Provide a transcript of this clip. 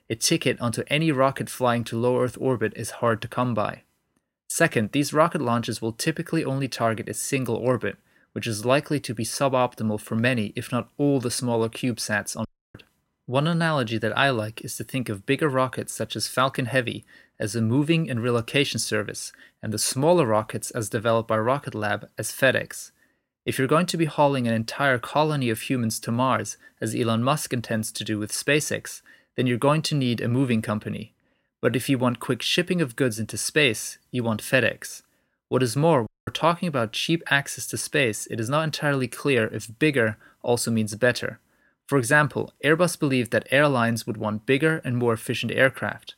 a ticket onto any rocket flying to low Earth orbit is hard to come by. Second, these rocket launches will typically only target a single orbit, which is likely to be suboptimal for many, if not all, the smaller CubeSats on board. One analogy that I like is to think of bigger rockets such as Falcon Heavy as a moving and relocation service, and the smaller rockets as developed by Rocket Lab as FedEx. If you're going to be hauling an entire colony of humans to Mars, as Elon Musk intends to do with SpaceX, then you're going to need a moving company. But if you want quick shipping of goods into space, you want FedEx. What is more, we're talking about cheap access to space, it is not entirely clear if bigger also means better. For example, Airbus believed that airlines would want bigger and more efficient aircraft,